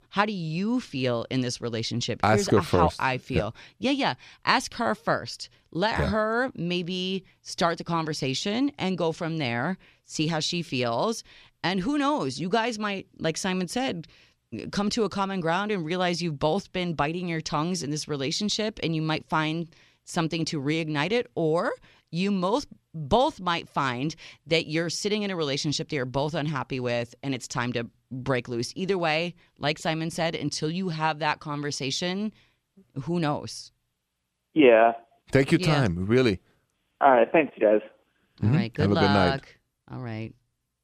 how do you feel in this relationship ask Here's her how first. i feel yeah. yeah yeah ask her first let yeah. her maybe start the conversation and go from there see how she feels and who knows you guys might like simon said come to a common ground and realize you've both been biting your tongues in this relationship and you might find something to reignite it or you most both might find that you're sitting in a relationship that you're both unhappy with, and it's time to break loose. Either way, like Simon said, until you have that conversation, who knows? Yeah, take your yeah. time, really. All right, thanks, guys. Mm-hmm. All right, good have luck. Good All right,